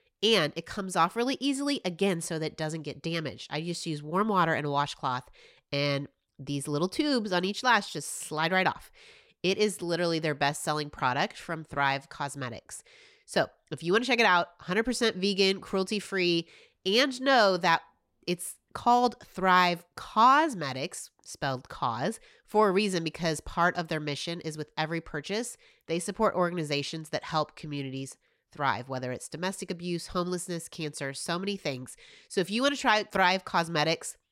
And it comes off really easily again so that it doesn't get damaged. I just use warm water and a washcloth and these little tubes on each lash just slide right off. It is literally their best selling product from Thrive Cosmetics. So, if you wanna check it out, 100% vegan, cruelty free, and know that it's called Thrive Cosmetics, spelled cause, for a reason because part of their mission is with every purchase, they support organizations that help communities thrive, whether it's domestic abuse, homelessness, cancer, so many things. So, if you wanna try Thrive Cosmetics